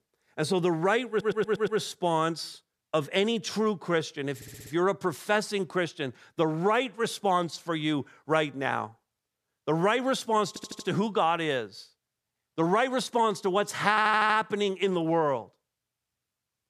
and so, the right response of any true Christian, if you're a professing Christian, the right response for you right now, the right response to who God is, the right response to what's happening in the world